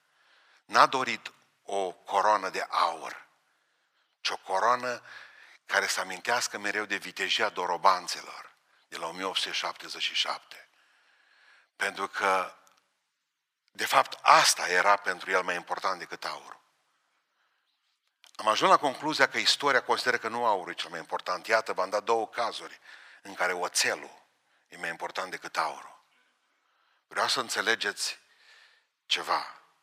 n-a dorit o coroană de aur, ci o coroană care să amintească mereu de vitejia dorobanțelor de la 1877. Pentru că de fapt, asta era pentru el mai important decât aurul. Am ajuns la concluzia că istoria consideră că nu aurul e cel mai important. Iată, v-am dat două cazuri în care oțelul e mai important decât aurul. Vreau să înțelegeți ceva.